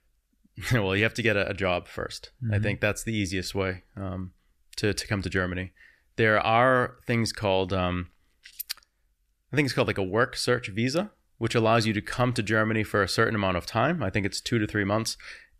well you have to get a job first mm-hmm. i think that's the easiest way um, to, to come to germany there are things called um, I think it's called like a work search visa, which allows you to come to Germany for a certain amount of time. I think it's two to three months,